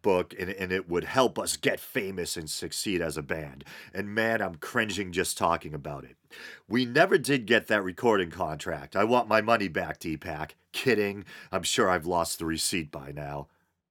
book and, and it would help us get famous and succeed as a band. And man, I'm cringing just talking about it. We never did get that recording contract. I want my money back, Deepak. Kidding. I'm sure I've lost the receipt by now.